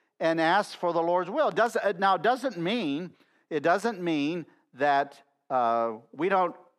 and ask for the Lord's will. Now, it Now doesn't mean, it doesn't mean that uh, we don't